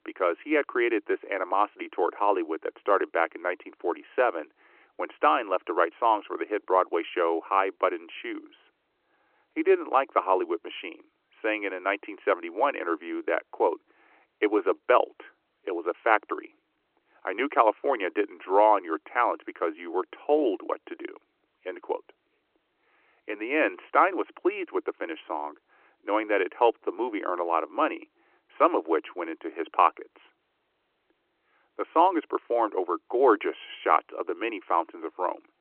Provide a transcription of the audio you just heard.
because he had created this animosity toward Hollywood that started back in 1947 when Stein left to write songs for the hit Broadway show High Button Shoes. He didn't like the Hollywood machine, saying in a 1971 interview that quote it was a belt. It was a factory. I knew California didn't draw on your talents because you were told what to do." End quote. In the end, Stein was pleased with the finished song, knowing that it helped the movie earn a lot of money, some of which went into his pockets. The song is performed over gorgeous shots of the many fountains of Rome,